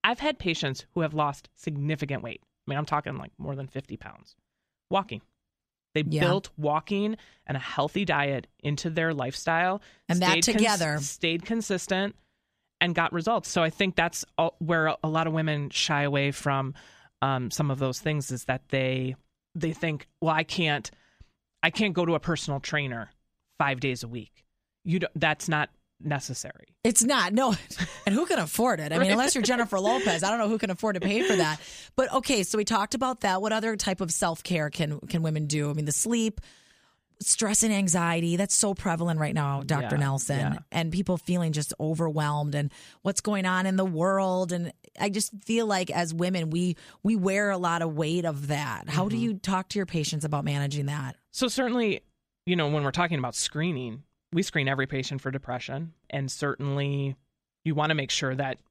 I've had patients who have lost significant weight. I mean, I'm talking like more than 50 pounds walking. They yeah. built walking and a healthy diet into their lifestyle, and stayed that together cons- stayed consistent and got results. So I think that's all, where a lot of women shy away from um, some of those things is that they they think, well, I can't, I can't go to a personal trainer five days a week. You don't, that's not necessary. It's not. No. And who can afford it? I mean, unless you're Jennifer Lopez, I don't know who can afford to pay for that. But okay, so we talked about that. What other type of self-care can can women do? I mean, the sleep, stress and anxiety, that's so prevalent right now, Dr. Yeah, Nelson. Yeah. And people feeling just overwhelmed and what's going on in the world and I just feel like as women, we we wear a lot of weight of that. How mm-hmm. do you talk to your patients about managing that? So certainly, you know, when we're talking about screening, we screen every patient for depression. And certainly, you want to make sure that